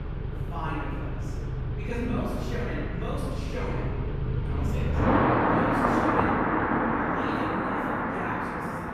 find a place. Because mm-hmm. most shonen, most shonen, and I'll mm-hmm. say this, most shonen leave enough of gaps where it's just like,